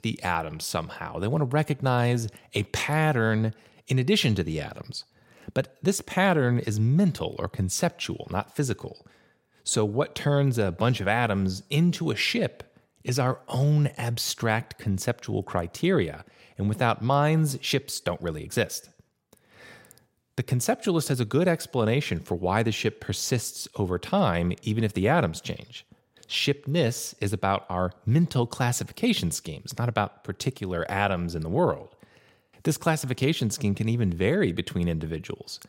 the atoms somehow. They want to recognize a pattern in addition to the atoms. But this pattern is mental or conceptual, not physical. So, what turns a bunch of atoms into a ship is our own abstract conceptual criteria. And without minds, ships don't really exist. The conceptualist has a good explanation for why the ship persists over time, even if the atoms change. Shipness is about our mental classification schemes, not about particular atoms in the world. This classification scheme can even vary between individuals.